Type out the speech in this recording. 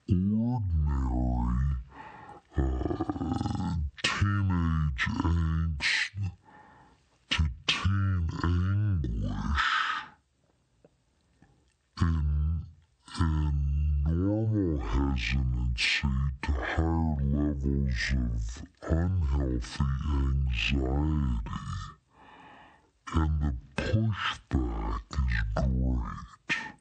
ordinary uh, teenage angst to teen anguish. In, in normal hesitancy to higher levels of unhealthy anxiety and the pushback is great